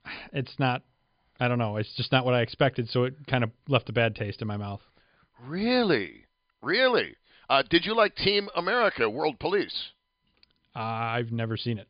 it's not, I don't know, it's just not what I expected, so it kind of left a bad taste in my mouth. Really? Really? Uh, did you like Team America, World Police? Uh, I've never seen it.